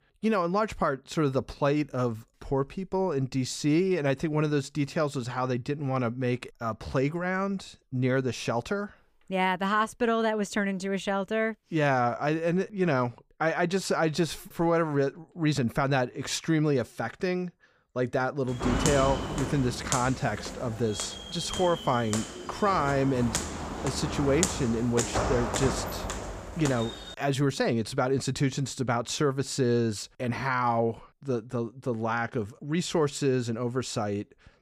you know, in large part, sort of the plight of poor people in DC, and I think one of those details was how they didn't want to make a playground near the shelter. Yeah, the hospital that was turned into a shelter. Yeah, I and you know, I, I just, I just for whatever re- reason found that extremely affecting, like that little detail within this context of this just horrifying crime and a situation in which they're just, you know. As you were saying, it's about institutions, it's about services, and how the the, the lack of resources and oversight